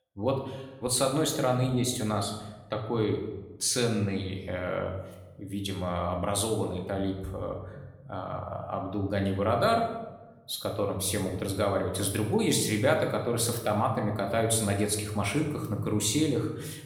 Вот, вот с одной стороны, есть у нас такой ценный, видимо, образованный талиб Абдулгани Бородар, с которым все могут разговаривать, а с другой есть ребята, которые с автоматами катаются на детских машинках, на каруселях,